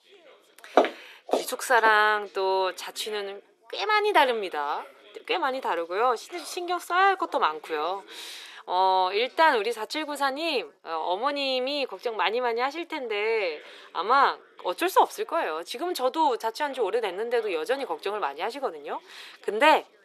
기숙사랑 또 자취는 꽤 많이 다릅니다. 꽤 많이 다르고요. 신경 써야 할 것도 많고요. 어, 일단 우리 4794님, 어머님이 걱정 많이 많이 하실 텐데 아마 어쩔 수 없을 거예요. 지금 저도 자취한 지 오래됐는데도 여전히 걱정을 많이 하시거든요. 근데,